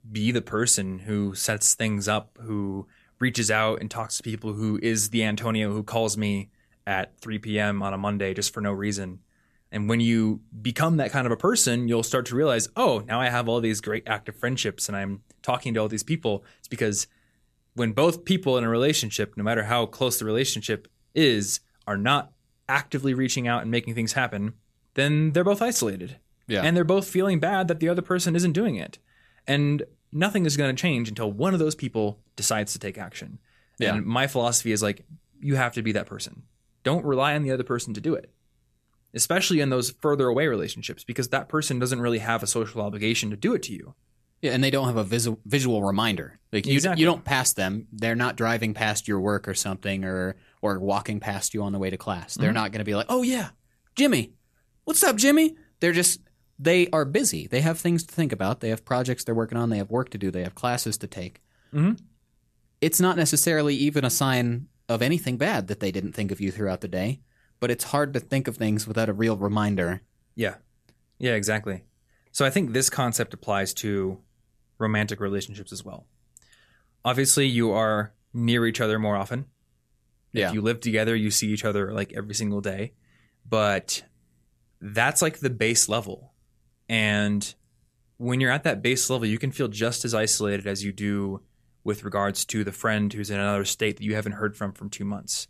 be the person who sets things up, who reaches out and talks to people, who is the Antonio who calls me at 3 p.m. on a Monday just for no reason. And when you become that kind of a person, you'll start to realize oh, now I have all these great active friendships and I'm talking to all these people. It's because when both people in a relationship, no matter how close the relationship is, are not actively reaching out and making things happen, then they're both isolated. Yeah. And they're both feeling bad that the other person isn't doing it. And nothing is going to change until one of those people decides to take action. Yeah. And my philosophy is like you have to be that person. Don't rely on the other person to do it. Especially in those further away relationships because that person doesn't really have a social obligation to do it to you. Yeah, and they don't have a visu- visual reminder. Like you exactly. you don't pass them. They're not driving past your work or something or or walking past you on the way to class. Mm-hmm. They're not going to be like, "Oh yeah, Jimmy. What's up, Jimmy?" They're just they are busy. They have things to think about. They have projects they're working on. They have work to do. They have classes to take. Mm-hmm. It's not necessarily even a sign of anything bad that they didn't think of you throughout the day, but it's hard to think of things without a real reminder. Yeah. Yeah, exactly. So I think this concept applies to romantic relationships as well. Obviously, you are near each other more often. Yeah. If you live together, you see each other like every single day, but that's like the base level and when you're at that base level you can feel just as isolated as you do with regards to the friend who's in another state that you haven't heard from for two months